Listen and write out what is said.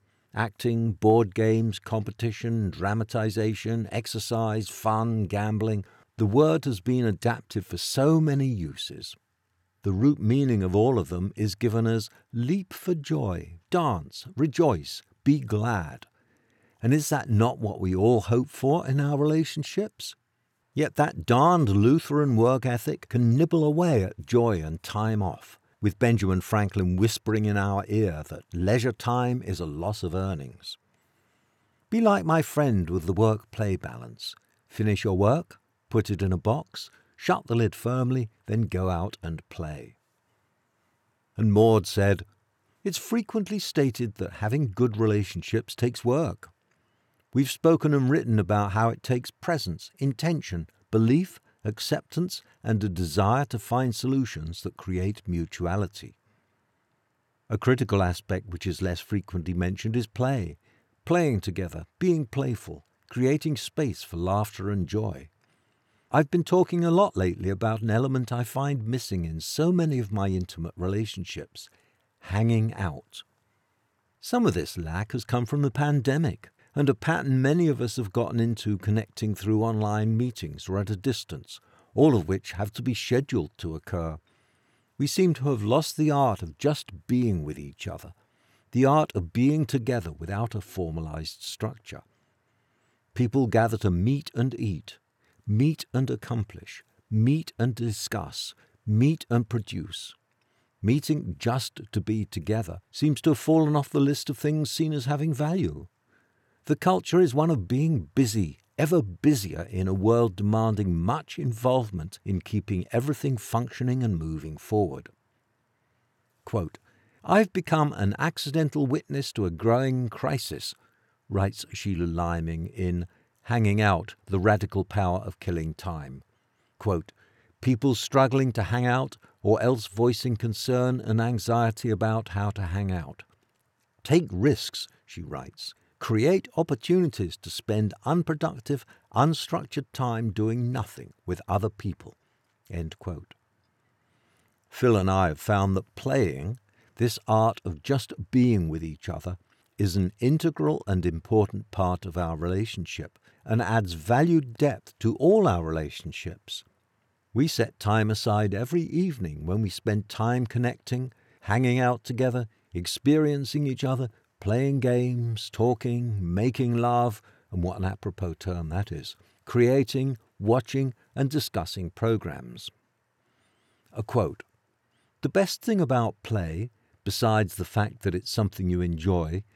Acting, board games, competition, dramatization, exercise, fun, gambling. The word has been adapted for so many uses. The root meaning of all of them is given as leap for joy, dance, rejoice, be glad. And is that not what we all hope for in our relationships? Yet that darned Lutheran work ethic can nibble away at joy and time off, with Benjamin Franklin whispering in our ear that leisure time is a loss of earnings. Be like my friend with the work play balance. Finish your work. Put it in a box, shut the lid firmly, then go out and play. And Maud said It's frequently stated that having good relationships takes work. We've spoken and written about how it takes presence, intention, belief, acceptance, and a desire to find solutions that create mutuality. A critical aspect, which is less frequently mentioned, is play playing together, being playful, creating space for laughter and joy. I've been talking a lot lately about an element I find missing in so many of my intimate relationships, hanging out. Some of this lack has come from the pandemic and a pattern many of us have gotten into connecting through online meetings or at a distance, all of which have to be scheduled to occur. We seem to have lost the art of just being with each other, the art of being together without a formalized structure. People gather to meet and eat. Meet and accomplish, meet and discuss, meet and produce. Meeting just to be together seems to have fallen off the list of things seen as having value. The culture is one of being busy, ever busier in a world demanding much involvement in keeping everything functioning and moving forward. Quote, I've become an accidental witness to a growing crisis, writes Sheila Liming in Hanging out, the radical power of killing time. Quote, people struggling to hang out or else voicing concern and anxiety about how to hang out. Take risks, she writes, create opportunities to spend unproductive, unstructured time doing nothing with other people. End quote. Phil and I have found that playing, this art of just being with each other, is an integral and important part of our relationship and adds valued depth to all our relationships. We set time aside every evening when we spend time connecting, hanging out together, experiencing each other, playing games, talking, making love and what an apropos term that is creating, watching, and discussing programs. A quote The best thing about play, besides the fact that it's something you enjoy,